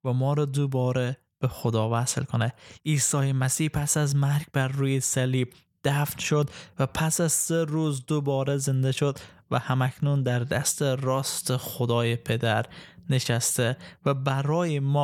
و ما را دوباره به خدا وصل کنه عیسی مسیح پس از مرگ بر روی صلیب دفن شد و پس از سه روز دوباره زنده شد و همکنون در دست راست خدای پدر نشسته و برای ما